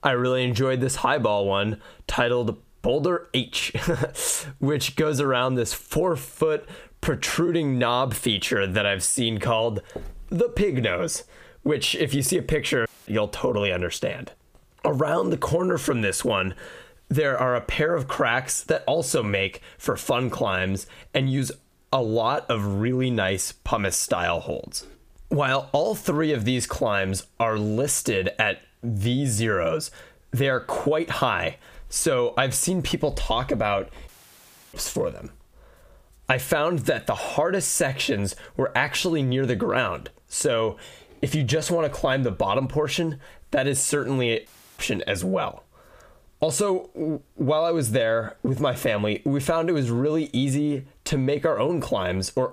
I really enjoyed this highball one titled Boulder H, which goes around this four foot protruding knob feature that I've seen called the pig nose, which, if you see a picture you'll totally understand. Around the corner from this one, there are a pair of cracks that also make for fun climbs and use a lot of really nice pumice style holds. While all three of these climbs are listed at these zeros, they are quite high, so I've seen people talk about ropes for them. I found that the hardest sections were actually near the ground, so if you just want to climb the bottom portion, that is certainly option as well. Also, while I was there with my family, we found it was really easy to make our own climbs or